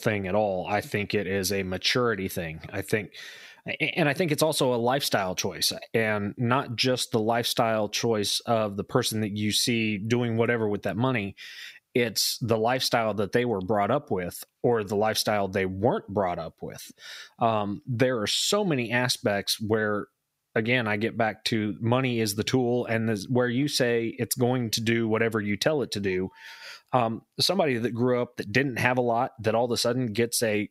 thing at all i think it is a maturity thing i think and i think it's also a lifestyle choice and not just the lifestyle choice of the person that you see doing whatever with that money it's the lifestyle that they were brought up with or the lifestyle they weren't brought up with um, there are so many aspects where again i get back to money is the tool and this, where you say it's going to do whatever you tell it to do um, somebody that grew up that didn't have a lot that all of a sudden gets a,